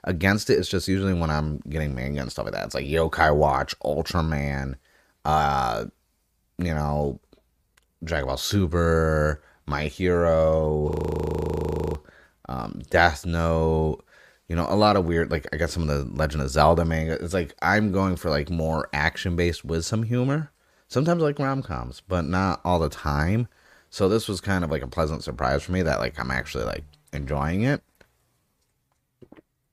Against it, it's just usually when I'm getting manga and stuff like that. It's like Yo Kai Watch, Ultraman, uh, you know, Dragon Ball Super, My Hero, um, Death Note. You know, a lot of weird. Like I got some of the Legend of Zelda manga. It's like I'm going for like more action based with some humor. Sometimes like rom coms, but not all the time. So this was kind of like a pleasant surprise for me that like I'm actually like enjoying it.